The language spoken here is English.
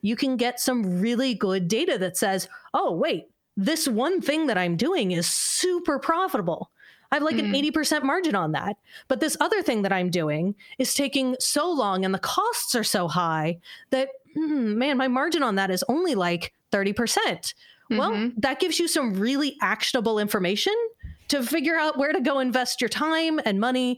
you can get some really good data that says, Oh, wait, this one thing that I'm doing is super profitable. I have like mm-hmm. an 80% margin on that. But this other thing that I'm doing is taking so long and the costs are so high that, mm, man, my margin on that is only like 30%. Mm-hmm. Well, that gives you some really actionable information to figure out where to go invest your time and money